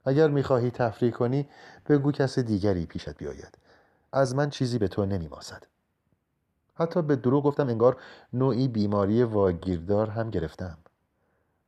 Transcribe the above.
اگر میخواهی تفریح کنی بگو کس دیگری پیشت بیاید از من چیزی به تو نمیماسد حتی به دروغ گفتم انگار نوعی بیماری واگیردار هم گرفتم